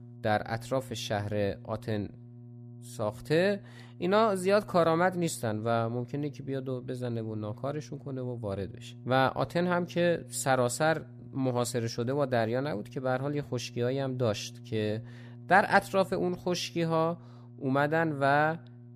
در اطراف شهر آتن ساخته اینا زیاد کارآمد نیستن و ممکنه که بیاد و بزنه و ناکارشون کنه و وارد بشه و آتن هم که سراسر محاصره شده و دریا نبود که به هر یه هم داشت که در اطراف اون خشکی ها اومدن و